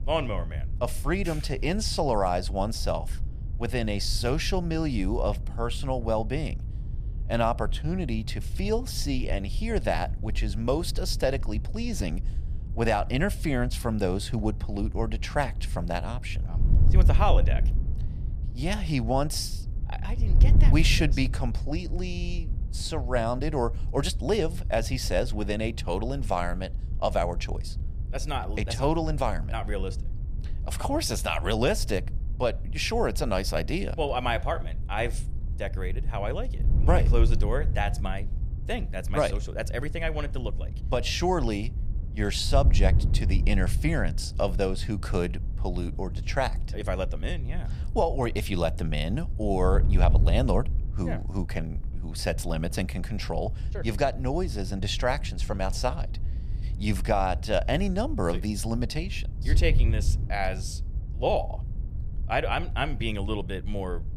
Lawnmower Man. A freedom to insularize oneself within a social milieu of personal well being, an opportunity to feel, see, and hear that which is most aesthetically pleasing without interference from those who would pollute or detract from that option wow. So he wants a holodeck yeah he wants i didn't get that we famous. should be completely surrounded or or just live as he says within a total environment of our choice that's not a that's total not, environment not realistic of course it's not realistic but sure it's a nice idea well my apartment i've decorated how i like it when right I close the door that's my thing that's my right. social that's everything i want it to look like but surely you're subject to the interference of those who could pollute or detract. If I let them in, yeah. Well, or if you let them in, or you have a landlord who yeah. who can who sets limits and can control. Sure. You've got noises and distractions from outside. You've got uh, any number so of these limitations. You're taking this as law. I, I'm I'm being a little bit more